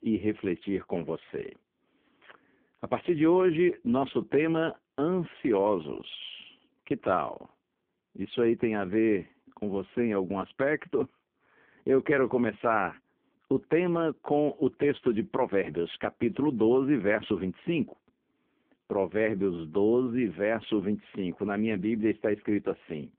e refletir com você. A partir de hoje, nosso tema ansiosos. Que tal? Isso aí tem a ver com você em algum aspecto? Eu quero começar o tema com o texto de Provérbios, capítulo 12, verso 25. Provérbios 12, verso 25. Na minha Bíblia está escrito assim: